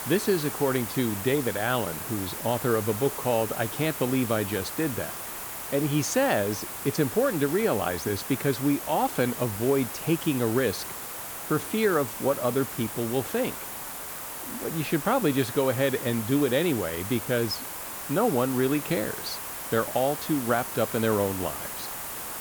This is according to David Allen, who's author of a book called I Can't Believe I Just Did That. And he says it's important to realize this because we often avoid taking a risk for fear of what other people will think. But you should probably just go ahead and do it anyway because no one really cares. They're all too wrapped up in their own lives.